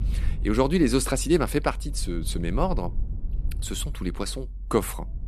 Et aujourd'hui les ostracidés, ben, fait partie de ce même ordre, ce sont tous les poissons coffres.